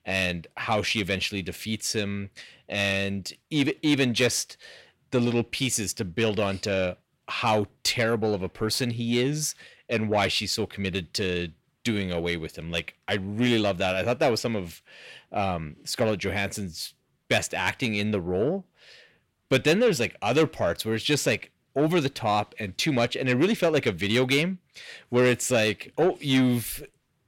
and how she eventually defeats him and even, even just the little pieces to build onto how terrible of a person he is and why she's so committed to doing away with him like i really loved that i thought that was some of um, scarlett johansson's best acting in the role but then there's like other parts where it's just like over the top and too much, and it really felt like a video game, where it's like, oh, you've